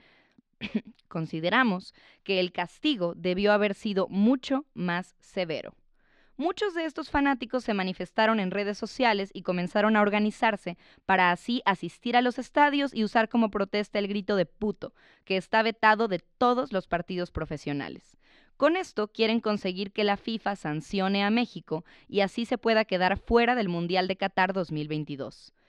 consideramos que el castigo debió haber sido mucho más severo. Muchos de estos fanáticos se manifestaron en redes sociales y comenzaron a organizarse para así asistir a los estadios y usar como protesta el grito de puto, que está vetado de todos los partidos profesionales. Con esto quieren conseguir que la FIFA sancione a México y así se pueda quedar fuera del Mundial de Qatar 2022,